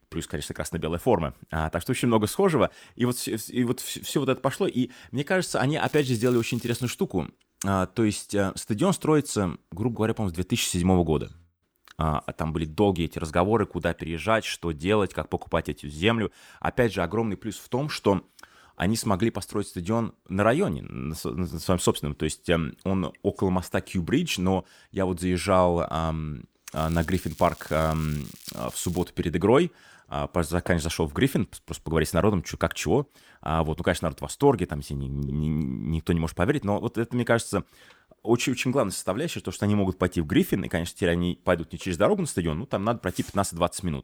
плюс, конечно, красно-белая формы, а, Так что очень много схожего. И вот, и вот все, все вот это пошло. И мне кажется, они опять же сделали очень интересную штуку. А, то есть стадион строится, грубо говоря, по-моему, с 2007 года. А, там были долгие эти разговоры, куда переезжать, что делать, как покупать эту землю. Опять же, огромный плюс в том, что они смогли построить стадион на районе, на, на своем собственном. То есть он около моста Кью-Бридж, но я вот заезжал на Гриффин Парк в субботу перед игрой. Конечно, зашел в Гриффин, просто поговорить с народом, как чего. Вот, ну, конечно, народ в восторге, там ни, ни, никто не может поверить. Но вот это, мне кажется, очень-очень главная составляющая, то, что они могут пойти в Гриффин, и, конечно, теперь они пойдут не через дорогу на стадион, но там надо пройти 15-20